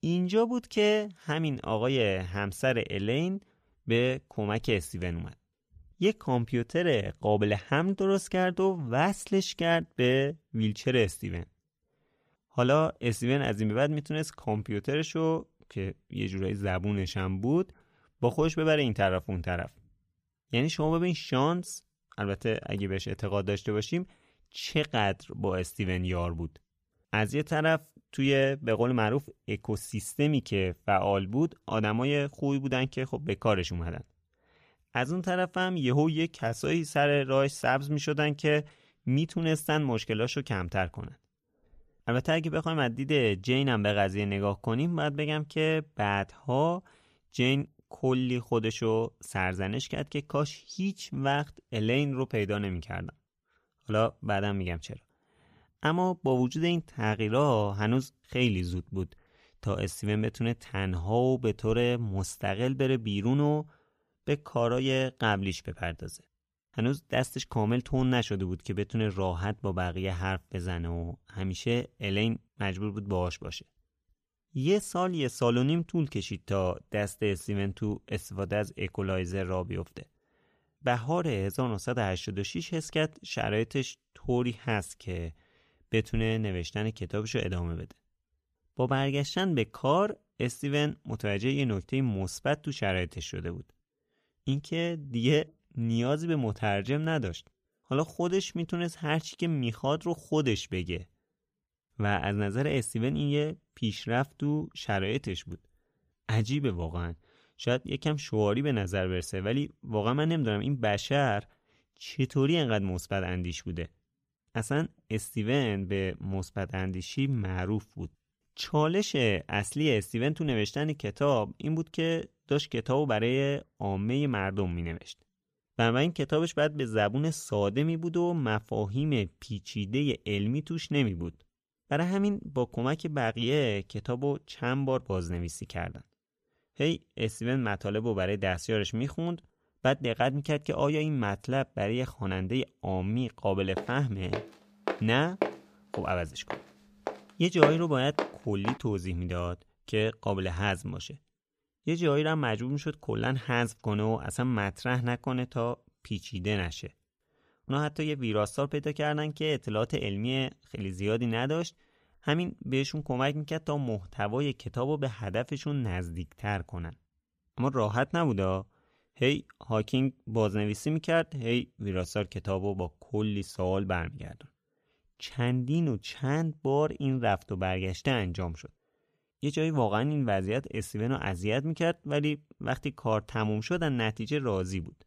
اینجا بود که همین آقای همسر الین به کمک استیون اومد. یک کامپیوتر قابل هم درست کرد و وصلش کرد به ویلچر استیون حالا استیون از این به بعد میتونست کامپیوترش که یه جورایی زبونش هم بود با خوش ببره این طرف اون طرف یعنی شما ببین شانس البته اگه بهش اعتقاد داشته باشیم چقدر با استیون یار بود از یه طرف توی به قول معروف اکوسیستمی که فعال بود آدمای خوبی بودن که خب به کارش اومدن از اون طرف هم یهو یه, یه کسایی سر راهش سبز می شدن که می تونستن مشکلاشو کمتر کنن. البته اگه بخوایم از دید جین هم به قضیه نگاه کنیم باید بگم که بعدها جین کلی خودشو سرزنش کرد که کاش هیچ وقت الین رو پیدا نمی کردم. حالا بعدم میگم چرا. اما با وجود این تغییرها هنوز خیلی زود بود تا استیون بتونه تنها و به طور مستقل بره بیرون و به کارای قبلیش بپردازه هنوز دستش کامل تون نشده بود که بتونه راحت با بقیه حرف بزنه و همیشه الین مجبور بود باهاش باشه یه سال یه سال و نیم طول کشید تا دست استیون تو استفاده از اکولایزر را بیفته بهار 1986 حسکت شرایطش طوری هست که بتونه نوشتن کتابش رو ادامه بده با برگشتن به کار استیون متوجه یه نکته مثبت تو شرایطش شده بود اینکه دیگه نیازی به مترجم نداشت حالا خودش میتونست هر که میخواد رو خودش بگه و از نظر استیون این یه پیشرفت و شرایطش بود عجیبه واقعا شاید یکم شواری به نظر برسه ولی واقعا من نمیدونم این بشر چطوری انقدر مثبت اندیش بوده اصلا استیون به مثبت اندیشی معروف بود چالش اصلی استیون تو نوشتن کتاب این بود که داشت کتاب برای عامه مردم می نوشت و این کتابش بعد به زبون ساده می بود و مفاهیم پیچیده علمی توش نمی بود برای همین با کمک بقیه کتاب رو چند بار بازنویسی کردن هی hey, مطالب رو برای دستیارش می خوند. بعد دقت می کرد که آیا این مطلب برای خواننده عامی قابل فهمه؟ نه؟ خب عوضش کنیم یه جایی رو باید کلی توضیح میداد که قابل هضم باشه یه جایی را مجبور میشد کلا حذف کنه و اصلا مطرح نکنه تا پیچیده نشه اونا حتی یه ویراستار پیدا کردن که اطلاعات علمی خیلی زیادی نداشت همین بهشون کمک میکرد تا محتوای کتاب رو به هدفشون نزدیکتر کنن اما راحت نبودا هی hey, هاکینگ بازنویسی میکرد هی hey, ویراستار کتاب رو با کلی سوال برمیگردن چندین و چند بار این رفت و برگشته انجام شد یه جایی واقعا این وضعیت استیون رو اذیت میکرد ولی وقتی کار تموم شد نتیجه راضی بود